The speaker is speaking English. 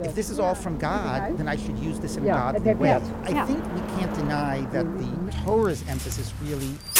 if this is all from god then i should use this in a godly way i think we can't deny that the torah's emphasis really